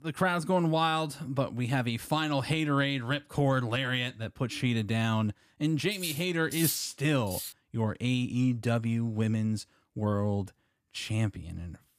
the crowd's going wild, but we have a final haterade ripcord lariat that puts Sheeta down. And Jamie Hader is still your AEW Women's World Champion in a